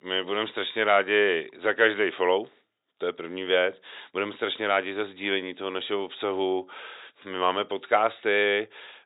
My budeme strašně rádi za každý follow. To je první věc. Budeme strašně rádi za sdílení toho našeho obsahu. My máme podcasty.